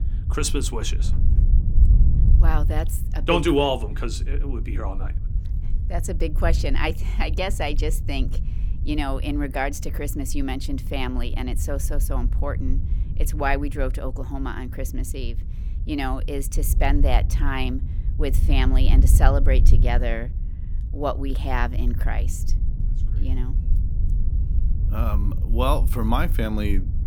Christmas wishes wow that's a don't big... do all of them because it would be here all night that's a big question i th- I guess i just think you know in regards to christmas you mentioned family and it's so so so important it's why we drove to oklahoma on christmas eve you know is to spend that time with family and to celebrate together what we have in christ that's great. you know um, well for my family